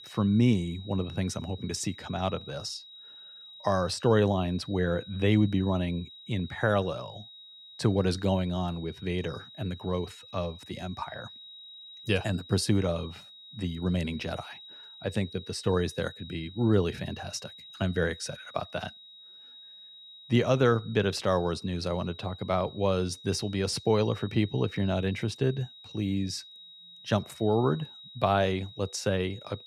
for me, one of the things I'm hoping to see come out of this are storylines where they would be running in parallel to what is going on with Vader and the growth of the Empire. Yeah. and the pursuit of the remaining Jedi. I think that the stories there could be really fantastic. and I'm very excited about that. The other bit of Star Wars news I wanted to talk about was this will be a spoiler for people if you're not interested, please jump forward by, let's say, a